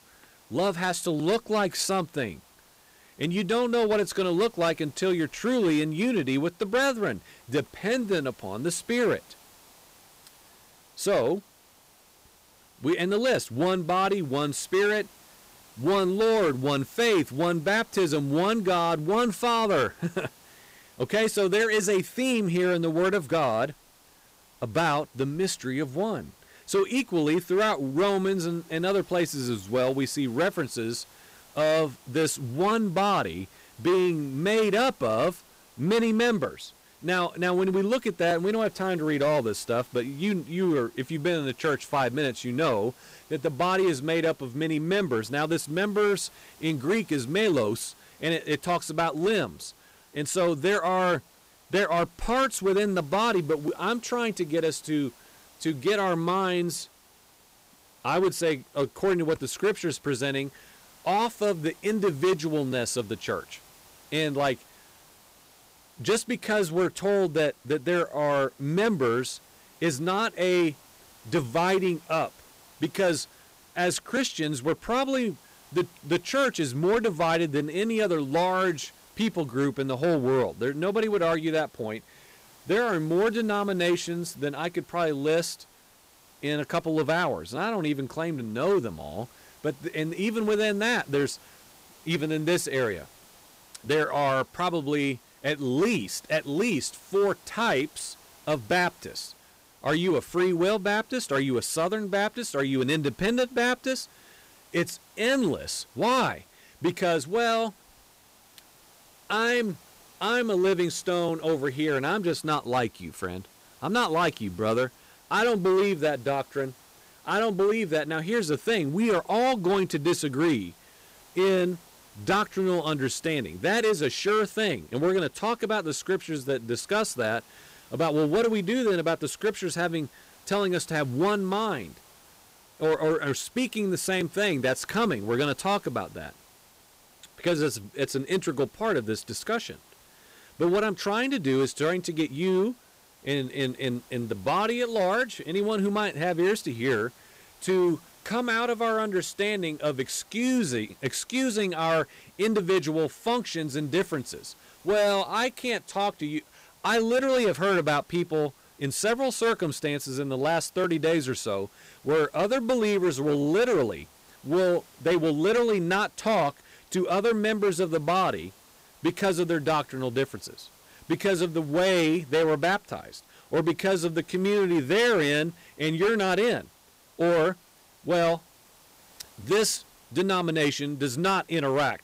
love has to look like something and you don't know what it's going to look like until you're truly in unity with the brethren dependent upon the spirit so we in the list one body one spirit one lord one faith one baptism one god one father okay so there is a theme here in the word of god about the mystery of one so equally throughout romans and, and other places as well we see references of this one body being made up of many members. Now, now when we look at that, and we don't have time to read all this stuff, but you you are if you've been in the church five minutes, you know that the body is made up of many members. Now, this members in Greek is melos, and it, it talks about limbs. And so there are there are parts within the body, but we, I'm trying to get us to, to get our minds, I would say, according to what the scripture is presenting. Off of the individualness of the church, and like just because we're told that that there are members is not a dividing up because as Christians we're probably the the church is more divided than any other large people group in the whole world there nobody would argue that point. There are more denominations than I could probably list in a couple of hours and I don't even claim to know them all. But, and even within that, there's, even in this area, there are probably at least at least four types of Baptists. Are you a free will Baptist? Are you a Southern Baptist? Are you an independent Baptist? It's endless. Why? Because well, I'm I'm a living stone over here and I'm just not like you, friend. I'm not like you, brother. I don't believe that doctrine. I don't believe that. Now, here's the thing: we are all going to disagree in doctrinal understanding. That is a sure thing, and we're going to talk about the scriptures that discuss that. About well, what do we do then about the scriptures having telling us to have one mind, or or, or speaking the same thing? That's coming. We're going to talk about that because it's it's an integral part of this discussion. But what I'm trying to do is trying to get you. In, in, in, in the body at large anyone who might have ears to hear to come out of our understanding of excusing, excusing our individual functions and differences well i can't talk to you i literally have heard about people in several circumstances in the last 30 days or so where other believers will literally will they will literally not talk to other members of the body because of their doctrinal differences because of the way they were baptized or because of the community they're in and you're not in or well this denomination does not